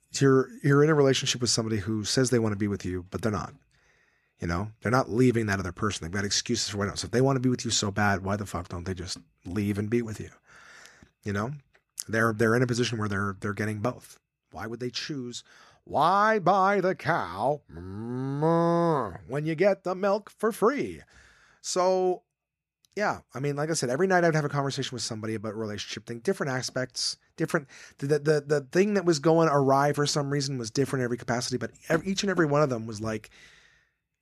you're, you're in a relationship with somebody who says they want to be with you but they're not you know they're not leaving that other person they've got excuses for why not so if they want to be with you so bad why the fuck don't they just leave and be with you you know they're they're in a position where they're they're getting both why would they choose why buy the cow when you get the milk for free so yeah, I mean, like I said, every night I'd have a conversation with somebody about relationship thing, different aspects, different the the the thing that was going awry for some reason was different in every capacity. But each and every one of them was like,